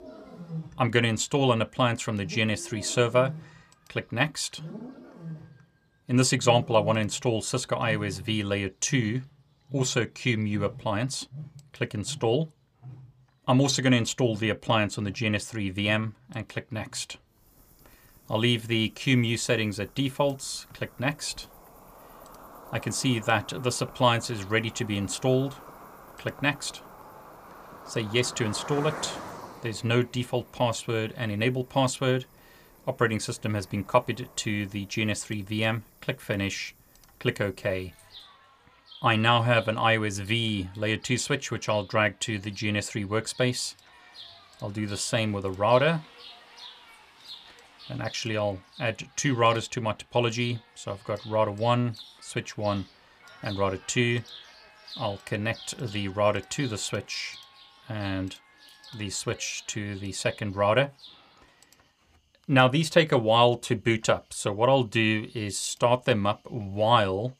I'm going to install an appliance from the GNS3 server. Click Next. In this example, I want to install Cisco iOS V Layer 2, also QMU Appliance. Click Install. I'm also going to install the appliance on the GNS3 VM and click Next. I'll leave the QMU settings at defaults. Click Next. I can see that this appliance is ready to be installed. Click Next. Say Yes to install it. There's no default password and enable password. Operating system has been copied to the GNS3 VM. Click Finish. Click OK i now have an ios v layer 2 switch, which i'll drag to the gns3 workspace. i'll do the same with a router. and actually, i'll add two routers to my topology. so i've got router 1, switch 1, and router 2. i'll connect the router to the switch and the switch to the second router. now, these take a while to boot up. so what i'll do is start them up while